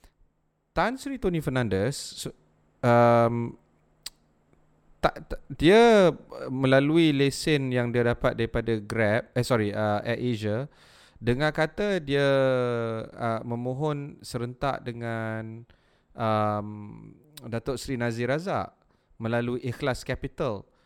Tan Sri Tony Fernandes so, um ta, ta, dia melalui lesen yang dia dapat daripada Grab eh sorry uh, AirAsia Dengar kata dia uh, memohon serentak dengan um, Datuk Sri Nazir Razak melalui Ikhlas Capital.